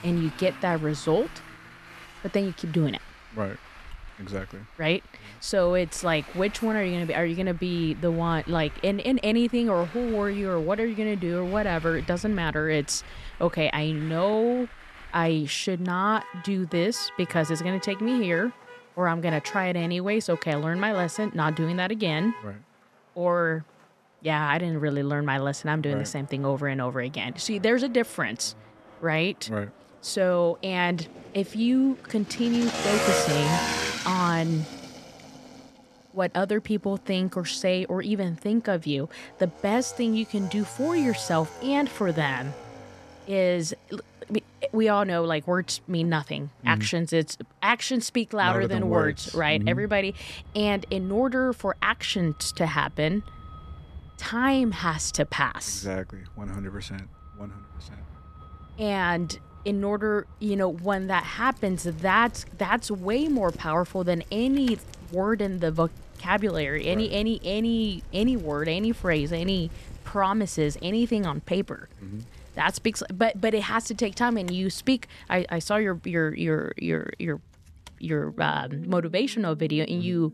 and you get that result, mm-hmm. but then you keep doing it. Right? Exactly. Right. Yeah. So it's like, which one are you gonna be? Are you gonna be the one like in in anything or who are you or what are you gonna do or whatever? It doesn't matter. It's okay. I know I should not do this because it's gonna take me here, or I'm gonna try it anyway. So okay, I learned my lesson. Not doing that again. Right or yeah, I didn't really learn my lesson. I'm doing right. the same thing over and over again. See, right. there's a difference, mm-hmm. right? Right. So, and if you continue focusing on what other people think or say or even think of you, the best thing you can do for yourself and for them mm-hmm. Is we all know like words mean nothing. Mm-hmm. Actions it's actions speak louder, louder than, than words, right? Mm-hmm. Everybody, and in order for actions to happen, mm-hmm. time has to pass. Exactly, one hundred percent, one hundred percent. And in order, you know, when that happens, that's that's way more powerful than any word in the vocabulary. Any right. any any any word, any phrase, any promises, anything on paper. Mm-hmm that speaks but but it has to take time and you speak i i saw your your your your your your uh, motivational video and mm-hmm. you